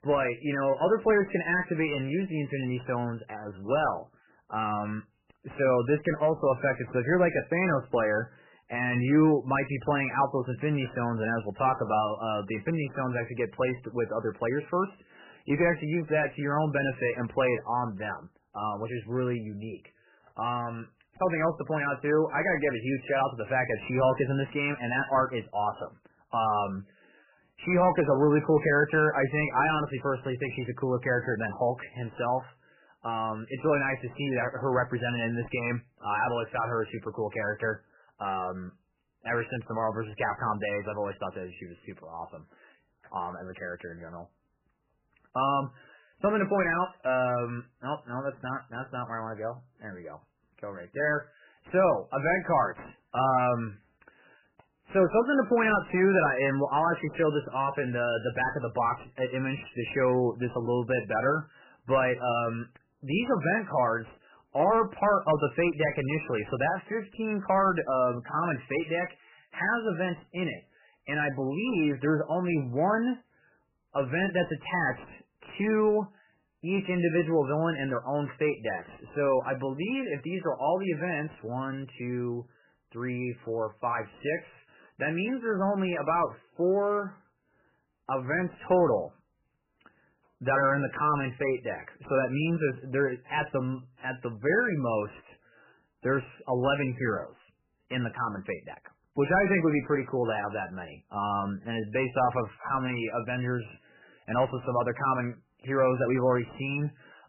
But, you know, other players can activate and use the Infinity Stones as well. Um, so, this can also affect it. So, if you're like a Thanos player and you might be playing out those Infinity Stones, and as we'll talk about, uh, the Infinity Stones actually get placed with other players first, you can actually use that to your own benefit and play it on them, uh, which is really unique. Um, Something else to point out too. I gotta give a huge shout out to the fact that She Hulk is in this game, and that art is awesome. Um, she Hulk is a really cool character. I think I honestly personally think she's a cooler character than Hulk himself. Um, it's really nice to see that her represented in this game. Uh, I've always found her a super cool character um, ever since the Marvel vs. Capcom days. I've always thought that she was super awesome um, as a character in general. Um, something to point out. Um, no, no, that's not that's not where I want to go. There we go go right there so event cards um so something to point out too that i and i'll actually show this off in the the back of the box image to show this a little bit better but um these event cards are part of the fate deck initially so that 15 card of common fate deck has events in it and i believe there's only one event that's attached to Each individual villain in their own fate decks. So I believe if these are all the events, one, two, three, four, five, six, that means there's only about four events total that are in the common fate deck. So that means there's there at the at the very most there's eleven heroes in the common fate deck, which I think would be pretty cool to have that many. Um, And it's based off of how many Avengers and also some other common. Heroes that we've already seen.